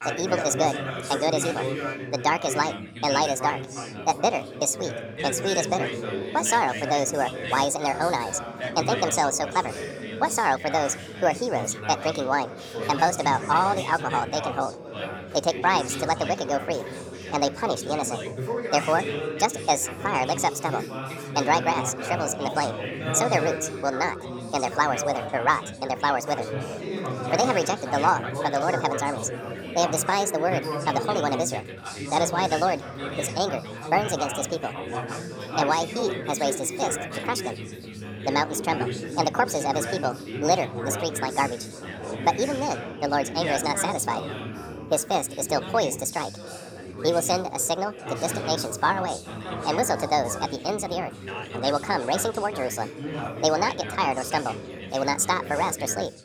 that evil is good and good is evil, the dark is light and light is dark, that bitter is sweet and sweet is bitter. What sorrow for those who are wise in their own eyes and think themselves so clever. What sorrow for those who are heroes at drinking wine and boast about all the alcohol they can hold. They take bribes to let the wicked go free and they punish the innocent. Therefore, just as fire licks up stubble and dry grass shrivels in the flame, so their roots will not. And their flowers wither, or rot, and their flowers wither. For they have rejected the law of the Lord of heaven's armies. They have despised the word of the Holy One of Israel. That is why the Lord, his anger, burns against his people, and why he has raised his fist to crush them. The mountains tremble, and the corpses of his people litter the streets like garbage. But even then, the Lord's anger is not satisfied. His fist is still poised to strike. He will send a signal to distant nations far away and whistle to those at the ends of the earth, and they will come racing toward Jerusalem. They will not get tired or stumble. They will not stop for rest or sleep.